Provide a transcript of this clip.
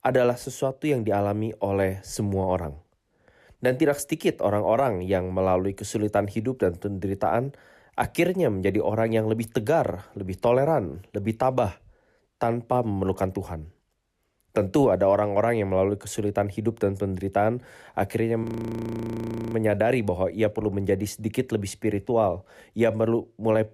adalah sesuatu yang dialami oleh semua orang, dan tidak sedikit orang-orang yang melalui kesulitan hidup dan penderitaan akhirnya menjadi orang yang lebih tegar, lebih toleran, lebih tabah tanpa memerlukan Tuhan. Tentu ada orang-orang yang melalui kesulitan hidup dan penderitaan akhirnya menyadari bahwa ia perlu menjadi sedikit lebih spiritual. Ia perlu mulai